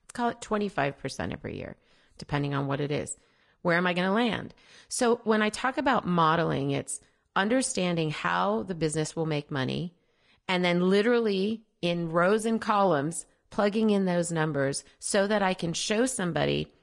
Let's call it 25% every year, depending on what it is. Where am I gonna land? So when I talk about modeling, it's understanding how the business will make money. And then, literally in rows and columns, plugging in those numbers so that I can show somebody